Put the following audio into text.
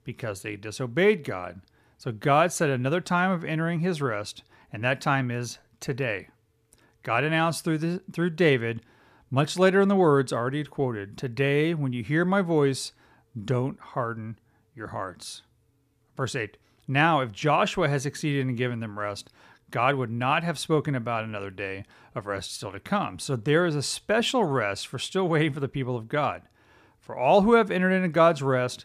because they disobeyed god so god said another time of entering his rest and that time is today god announced through, the, through david much later in the words already quoted, "Today, when you hear my voice, don't harden your hearts." Verse eight. Now, if Joshua has succeeded in giving them rest, God would not have spoken about another day of rest still to come. So there is a special rest for still waiting for the people of God. For all who have entered into God's rest